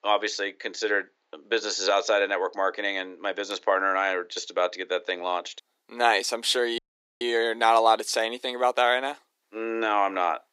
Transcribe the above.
obviously considered businesses outside of network marketing. And my business partner and I are just about to get that thing launched. Nice. I'm sure you're not allowed to say anything about that right now. No, I'm not.